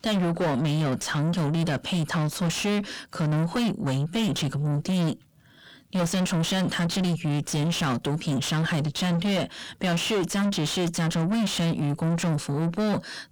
但如果没有强有力的配套措施，可能会违背这个目的。有森重申，他致力于减少毒品伤害的战略，表示将指示加州卫生与公众服务部